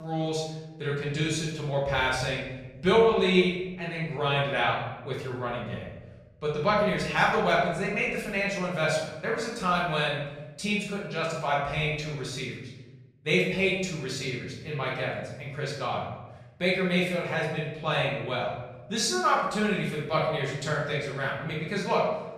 rules. That are conducive to more passing, build a lead, and then grind it out with your running game. But the Buccaneers have the weapons. They made the financial investment. There was a time when teams couldn't justify paying two receivers. They've paid two receivers in Mike Evans and Chris Godwin. Baker Mayfield has been playing well. This is an opportunity for the Buccaneers to turn things around. I mean, because look,